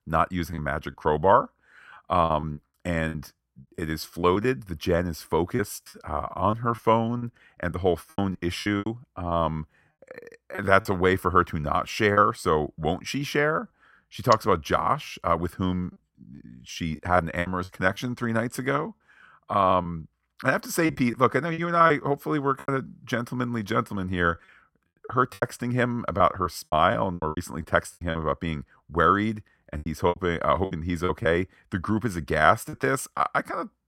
not using a magic crowbar. Um, and it is floated. The Jen is focused uh, on her phone, and the whole phone issue—that's um, a way for her to not share. So, won't she share? She talks about Josh, uh, with whom she had an amorous connection three nights ago. Um, I have to say, Pete. Look, I know you and I. Hopefully, we're kind of gentlemanly gentlemen here. Her texting him about her smile, and more recently, texting him about being worried, and he's hoping, uh, hoping he's okay. The group is aghast at this. I, I kind of